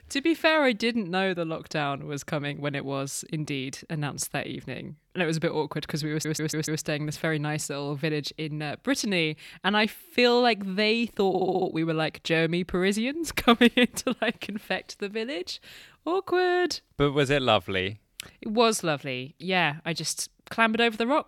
to be fair, I didn't know the lockdown was coming when it was indeed announced that evening, and it was a bit awkward because we were staying in this very nice little village in uh, Brittany, and I feel like they thought we were like germy Parisians coming in to like infect the village. Awkward. But was it lovely? It was lovely. Yeah, I just clambered over the